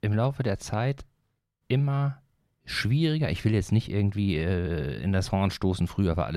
im Laufe der Zeit immer schwieriger, ich will jetzt nicht irgendwie äh, in das Horn stoßen, früher war